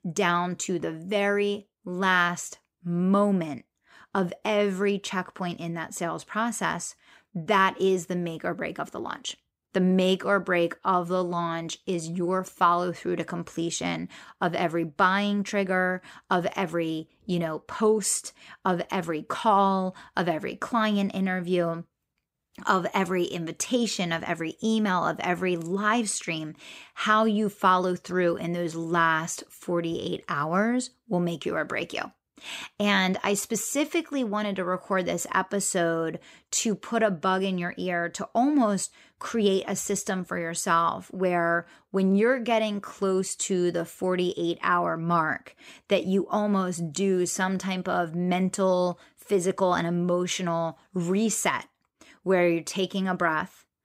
down to the very last moment of every checkpoint in that sales process, that is the make or break of the launch. The make or break of the launch is your follow through to completion of every buying trigger, of every, you know, post, of every call, of every client interview. Of every invitation, of every email, of every live stream, how you follow through in those last 48 hours will make you or break you. And I specifically wanted to record this episode to put a bug in your ear, to almost create a system for yourself where when you're getting close to the 48 hour mark, that you almost do some type of mental, physical, and emotional reset. Where you're taking a breath,